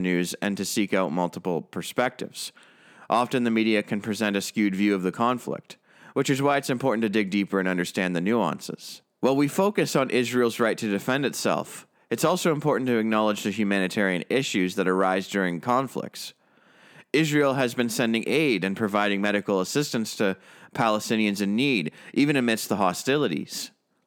news and to seek out multiple perspectives. Often the media can present a skewed view of the conflict. Which is why it's important to dig deeper and understand the nuances. While we focus on Israel's right to defend itself, it's also important to acknowledge the humanitarian issues that arise during conflicts. Israel has been sending aid and providing medical assistance to Palestinians in need, even amidst the hostilities.